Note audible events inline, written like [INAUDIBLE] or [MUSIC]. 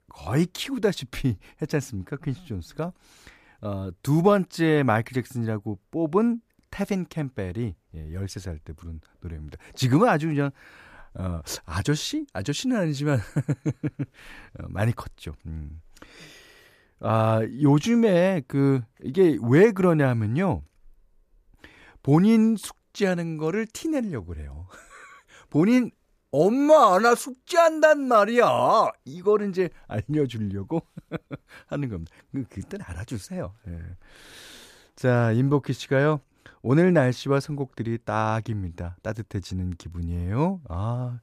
거의 키우다시피 했지 않습니까? 퀸시 존스가 어, 두 번째 마이클 잭슨이라고 뽑은 태빈 캠벨이 예, 1세살때 부른 노래입니다. 지금은 아주 그냥 어, 아저씨, 아저씨는 아니지만 [LAUGHS] 어, 많이 컸죠. 음. 아 요즘에 그 이게 왜그러냐면요 본인 숙지하는 거를 티 내려고 그래요. [LAUGHS] 본인 엄마, 나 숙제한단 말이야. 이걸 이제 알려주려고 하는 겁니다. 그때는 알아주세요. 네. 자, 인복희씨가요 오늘 날씨와 선곡들이 딱입니다. 따뜻해지는 기분이에요. 아,